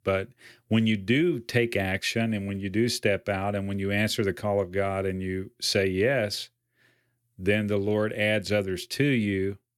But when you do take action and when you do step out and when you answer the call of God and you say yes, then the Lord adds others to you